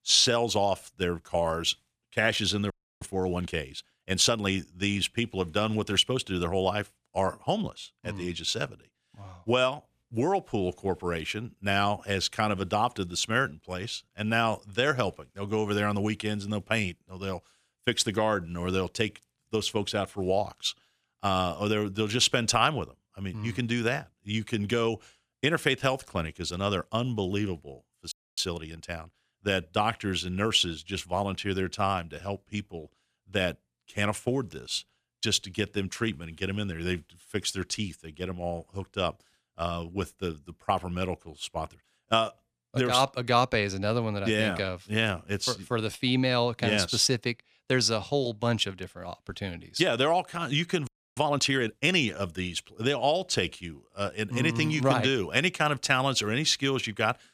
sells off their cars, cashes in their four hundred one ks, and suddenly these people have done what they're supposed to do their whole life are homeless mm. at the age of seventy. Wow. Well. Whirlpool Corporation now has kind of adopted the Samaritan place, and now they're helping. They'll go over there on the weekends and they'll paint, or they'll fix the garden, or they'll take those folks out for walks, uh, or they'll just spend time with them. I mean, mm. you can do that. You can go. Interfaith Health Clinic is another unbelievable facility in town that doctors and nurses just volunteer their time to help people that can't afford this just to get them treatment and get them in there. They fix their teeth. They get them all hooked up. Uh, with the, the proper medical spot there uh, agape, agape is another one that I yeah, think of yeah it's for, for the female kind yes. of specific there's a whole bunch of different opportunities yeah they're all kind of, you can volunteer at any of these pl- they all take you in uh, mm-hmm. anything you can right. do any kind of talents or any skills you've got